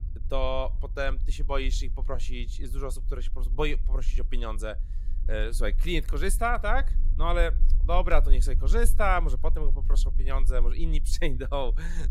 to potem ty się boisz ich poprosić. Jest dużo osób, które się po boją poprosić o pieniądze. Słuchaj, klient korzysta, tak, no ale dobra, to niech sobie korzysta, może potem go poproszą o pieniądze, może inni przejdą,